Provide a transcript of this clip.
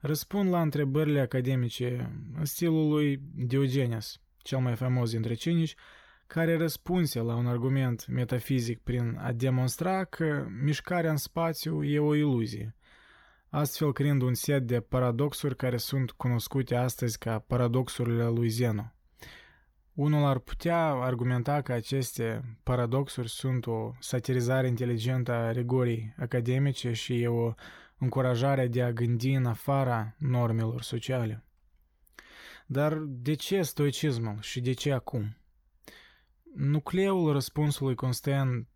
răspund la întrebările academice în stilul lui Diogenes, cel mai famos dintre cinici, care răspunse la un argument metafizic prin a demonstra că mișcarea în spațiu e o iluzie astfel creând un set de paradoxuri care sunt cunoscute astăzi ca paradoxurile lui Zeno. Unul ar putea argumenta că aceste paradoxuri sunt o satirizare inteligentă a rigorii academice și e o încurajare de a gândi în afara normelor sociale. Dar de ce stoicismul și de ce acum? Nucleul răspunsului constă în